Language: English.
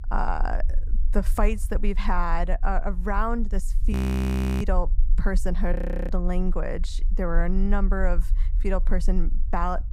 the fights that we've had uh, around this fetal personhood language there were a number of fetal person ballot